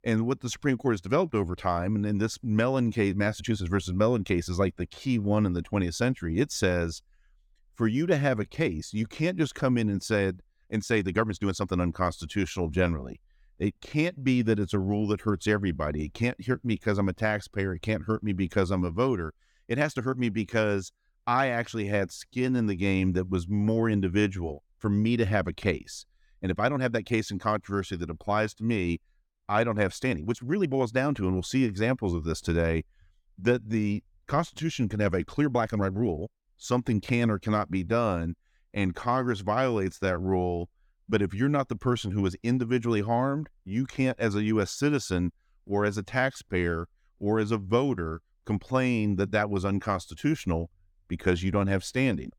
And what the Supreme Court has developed over time, and in this Mellon case, Massachusetts versus Mellon case is like the key one in the twentieth century, it says, for you to have a case, you can't just come in and said and say the government's doing something unconstitutional generally. It can't be that it's a rule that hurts everybody. It can't hurt me because I'm a taxpayer. It can't hurt me because I'm a voter. It has to hurt me because I actually had skin in the game that was more individual for me to have a case. And if I don't have that case in controversy that applies to me, I don't have standing, which really boils down to, and we'll see examples of this today that the Constitution can have a clear black and white rule, something can or cannot be done, and Congress violates that rule. But if you're not the person who was individually harmed, you can't, as a U.S. citizen or as a taxpayer or as a voter, complain that that was unconstitutional because you don't have standing.